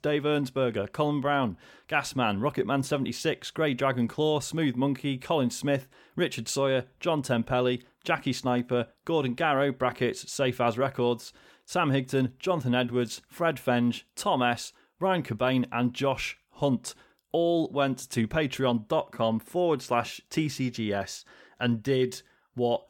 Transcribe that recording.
Dave Ernsberger, Colin Brown, Gasman, Rocketman76, Grey Dragon Claw, Smooth Monkey, Colin Smith, Richard Sawyer, John Tempelli, Jackie Sniper, Gordon Garrow, Brackets, Safe As Records, Sam Higton, Jonathan Edwards, Fred Fenge, Tom S., Ryan Cobain, and Josh Hunt. All went to patreon.com forward slash TCGS and did what